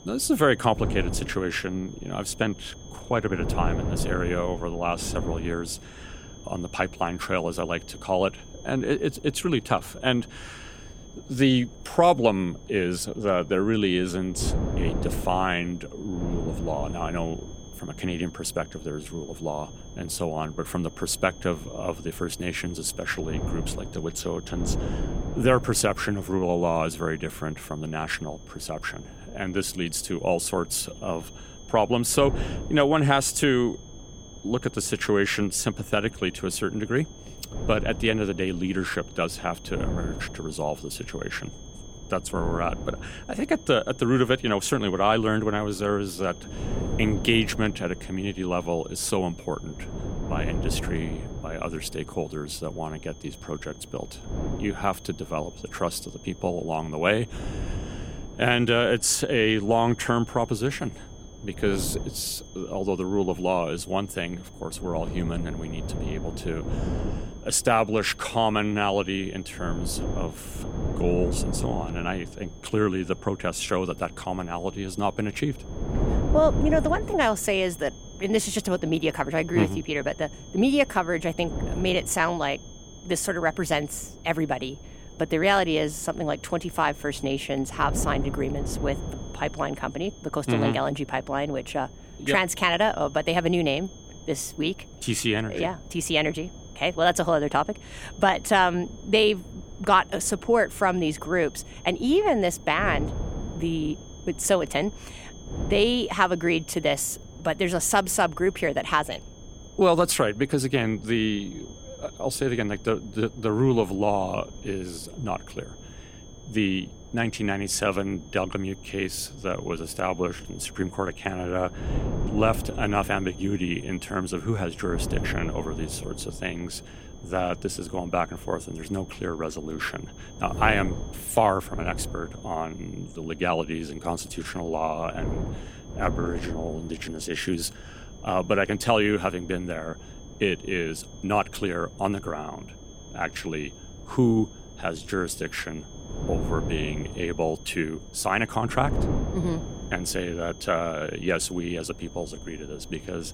This is a very complicated situation. You know, I've spent quite a bit of time in this area over the last several years on the pipeline trail as i like to call it and it, it's, it's really tough and the problem is that there really isn't a defined rule of law now i know from a canadian perspective there's rule of law and so on but from the perspective of the first nations especially groups like the witsotans their perception of rule of law is very different from the national perception and this leads to all sorts of problems so you know one has to look at the situation sympathetically to a certain degree. but at the end of the day leadership does have to emerge to resolve the situation. That's where we're at. but I think at the, at the root of it, you know certainly what I learned when I was there is that engagement at a community level is so important by industry, by other stakeholders that want to get these projects built. You have to develop the trust of the people along the way. and uh, it's a long-term proposition. Because it's, although the rule of law is one thing, of course, we're all human and we need to be able to establish commonality in terms of goals and so on. And I think clearly the protests show that that commonality has not been achieved. Well, you know, the one thing I'll say is that, and this is just about the media coverage, I agree mm-hmm. with you, Peter, but the, the media coverage, I think, made it sound like this sort of represents everybody. But the reality is, something like 25 First Nations have signed agreements with the pipeline company, the Coastal mm-hmm. Link LNG Pipeline, which uh, yep. TransCanada, oh, but they have a new name this week TC Energy. Yeah, TC Energy. Okay, well, that's a whole other topic. But um, they've got support from these groups. And even this band, the Soetin, they have agreed to this, but there's a sub sub group here that hasn't. Well, that's right. Because again, the i'll say it again like the, the the rule of law is not clear the 1997 dalgamut case that was established in the supreme court of canada left enough ambiguity in terms of who has jurisdiction over these sorts of things that this is going back and forth and there's no clear resolution now i am far from an expert on the legalities and constitutional law and aboriginal indigenous issues uh, but i can tell you having been there it is not clear on the ground actually who has jurisdiction over being able to sign a contract mm-hmm. and say that uh, yes we as a people's agree to this because